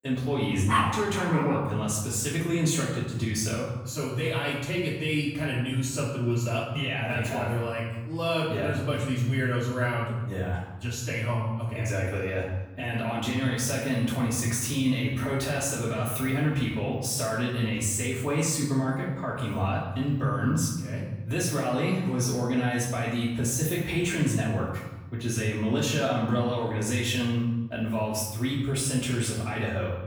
employees not to return to work unless specifically instructed to do so. So they I take it they kind of knew something was up. Yeah, that's they they why of, they're like, look, yeah. there's a bunch of these weirdos around. Yeah, just stay home. OK, exactly. Yeah and on january 2nd 2016 a protest of about 300 people started in a safeway supermarket parking lot in burns okay this rally was organized by the pacific patrons network which is a militia umbrella organization that involves 3%ers of idaho